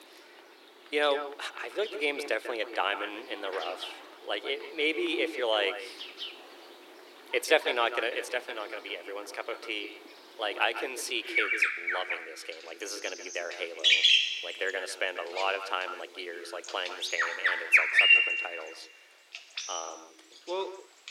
you know, I feel like the game is definitely a diamond in the rough. Like it maybe if you're like it's definitely not going to it's definitely not going to be everyone's cup of tea. Like I can see kids loving this game. Like this is going to be their Halo. Like they're going to spend a lot of time in like gears like playing this game and its like subsequent titles. Um, well,